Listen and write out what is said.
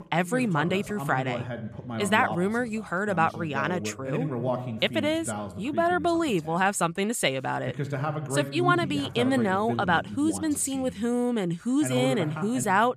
every Monday through Friday. Is that rumor you heard about Rihanna true? If it is, you better believe we'll have something to say about it. So if you want to be in the know about who's been seen with whom and who's in and who's